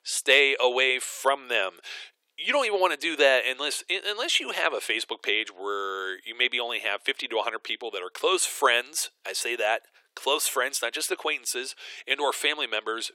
stay away from them you don't even want to do that unless unless you have a facebook page where you maybe only have 50 to 100 people that are close friends i say that Close friends, not just acquaintances, and or family members